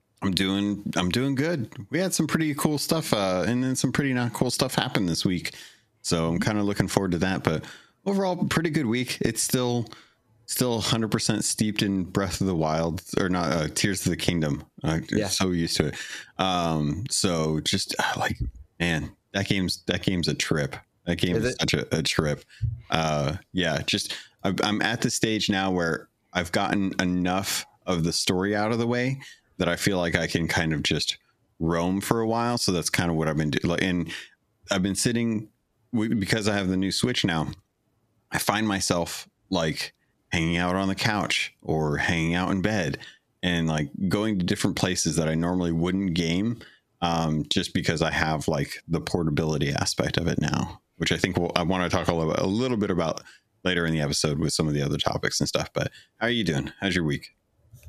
I'm doing. I'm doing good. We had some pretty cool stuff, uh, and then some pretty not cool stuff happened this week. So I'm kind of looking forward to that. But overall, pretty good week. It's still, still 100% steeped in Breath of the Wild or not uh, Tears of the Kingdom. I'm yeah, so used to it. Um, so just like man, that game's that game's a trip. That game is, is such a, a trip. Uh, yeah, just I'm at the stage now where I've gotten enough of the story out of the way. That I feel like I can kind of just roam for a while. So that's kind of what I've been doing. Like, and I've been sitting we, because I have the new Switch now. I find myself like hanging out on the couch or hanging out in bed and like going to different places that I normally wouldn't game um, just because I have like the portability aspect of it now, which I think we'll, I want to talk a little, a little bit about later in the episode with some of the other topics and stuff. But how are you doing? How's your week?